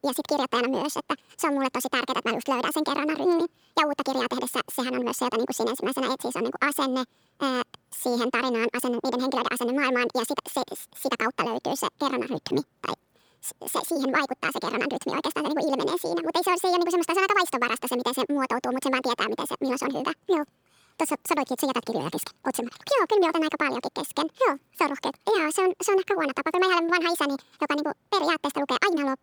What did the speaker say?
ja sit kirjoittajana myös, että se on mulle tosi tärkeää, että mä just löydän sen kerronnan rytmin. Mm. Ja uutta kirjaa tehdessä, sehän on myös se, jota niin kuin siinä ensimmäisenä etsii, se on niin kuin asenne, ö, siihen tarinaan, asenne, niiden henkilöiden asenne maailmaan ja sitä, se, sitä, kautta löytyy se kerronan rytmi. Tai se, se siihen vaikuttaa se kerronan rytmi oikeastaan, se niinku ilmenee siinä. Mutta ei se, on, se, ei ole niinku semmoista, se on aika vaistonvarasta se, miten se muotoutuu, mutta sen vaan tietää, miten se, milloin se on hyvä. Joo. Tuossa sanoitkin, että sä jätät kirjoja kesken. Oot Joo, kyllä mä aika paljonkin kesken. Joo. Se on rohkeaa. Joo, se on, se on ehkä huono tapa. Kyllä mä ihailen vanha isäni, joka niinku periaatteesta lukee aina